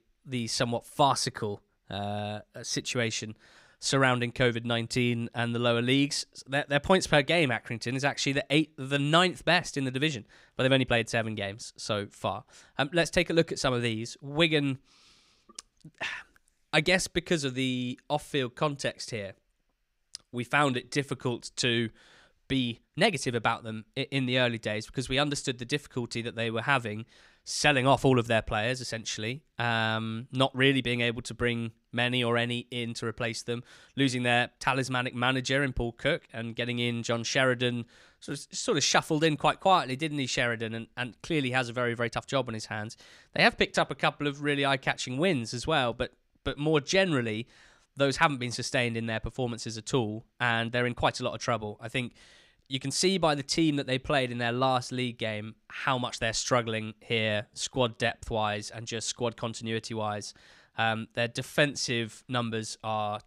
the somewhat farcical uh, situation surrounding COVID-19 and the lower leagues. Their, their points per game, Accrington, is actually the eighth, the ninth best in the division, but they've only played seven games so far. Um, let's take a look at some of these. Wigan. I guess because of the off-field context here, we found it difficult to be negative about them in, in the early days because we understood the difficulty that they were having. Selling off all of their players essentially, um, not really being able to bring many or any in to replace them, losing their talismanic manager in Paul Cook and getting in John Sheridan, sort of, sort of shuffled in quite quietly, didn't he, Sheridan? And, and clearly has a very, very tough job on his hands. They have picked up a couple of really eye catching wins as well, but, but more generally, those haven't been sustained in their performances at all, and they're in quite a lot of trouble. I think. You can see by the team that they played in their last league game how much they're struggling here, squad depth wise and just squad continuity wise. Um, their defensive numbers are